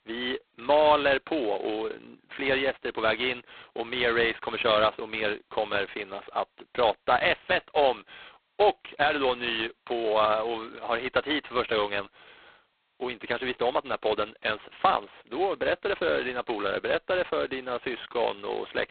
Vi maler på och fler gäster är på väg in och mer race kommer köras och mer kommer finnas att prata F1 om. Och är du då ny på och har hittat hit för första gången och inte kanske visste om att den här podden ens fanns, då berättar det för dina polare, berätta det för dina syskon och